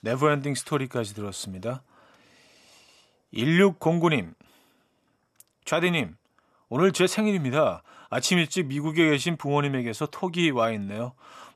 네버엔딩 스토리까지 들었습니다. 1609님, 좌디님 오늘 제 생일입니다. 아침 일찍 미국에 계신 부모님에게서 톡이 와 있네요.